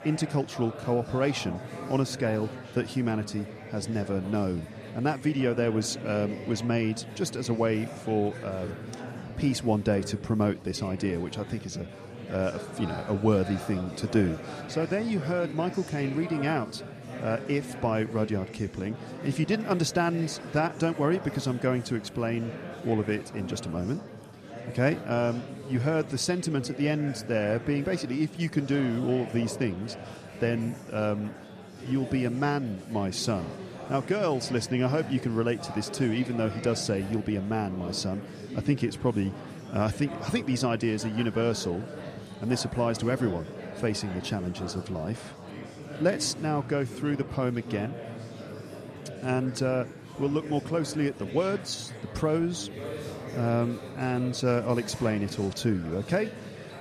intercultural cooperation on a scale that humanity has never known and that video there was, um, was made just as a way for um, Piece one day to promote this idea, which I think is a, uh, a you know a worthy thing to do. So there you heard Michael Caine reading out uh, "If" by Rudyard Kipling. And if you didn't understand that, don't worry because I'm going to explain all of it in just a moment. Okay, um, you heard the sentiment at the end there being basically: if you can do all of these things, then. Um, You'll be a man, my son, now, girls listening, I hope you can relate to this too, even though he does say you'll be a man, my son. I think it's probably uh, i think I think these ideas are universal, and this applies to everyone facing the challenges of life. Let's now go through the poem again and uh, we'll look more closely at the words, the prose, um, and uh, I'll explain it all to you, okay.